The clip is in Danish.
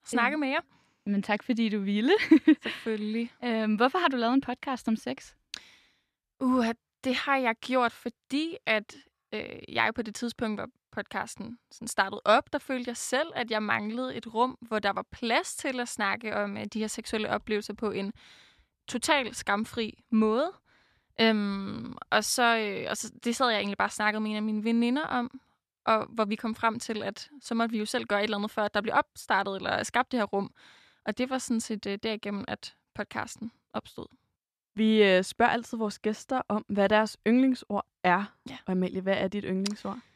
og snakke ja. med jer. Men tak, fordi du ville. Selvfølgelig. øhm, hvorfor har du lavet en podcast om sex? Uh, Det har jeg gjort, fordi at øh, jeg på det tidspunkt, hvor podcasten sådan startede op, der følte jeg selv, at jeg manglede et rum, hvor der var plads til at snakke om de her seksuelle oplevelser på en totalt skamfri måde. Øhm, og så, og så, det sad jeg egentlig bare og snakkede med en af mine veninder om og Hvor vi kom frem til, at så måtte vi jo selv gøre et eller andet Før der blev opstartet eller skabt det her rum Og det var sådan set derigennem, at podcasten opstod Vi spørger altid vores gæster om, hvad deres yndlingsord er Rameli, ja. hvad er dit yndlingsord?